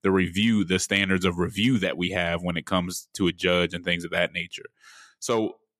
the review, the standards of review that we have when it comes to a judge and things of that nature. So.